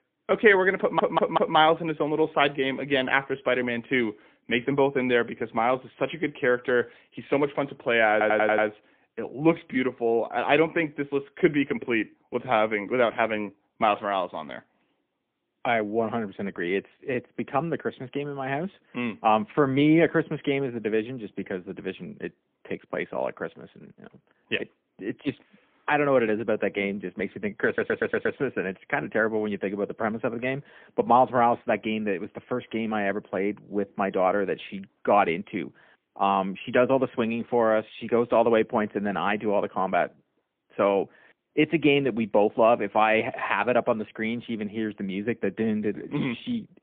okay, we're going to put Miles in his own little side game again after Spider Man 2. Make them both in there because Miles is such a good character. He's so much fun to play as. It looks beautiful. I don't think this list could be complete without having Miles Morales on there. I 100% agree. It's it's become the Christmas game in my house. Mm. Um, for me, a Christmas game is the division, just because the division it takes place all at Christmas, and you know, yeah, it, it just I don't know what it is about that game just makes me think of Christmas, and it's kind of terrible when you think about the premise of the game. But Miles Morales, that game, that was the first game I ever played with my daughter that she got into. Um, she does all the swinging for us. She goes to all the waypoints, and then I do all the combat. So. It's a game that we both love. If I have it up on the screen, she even hears the music. The, the, the, mm-hmm. she,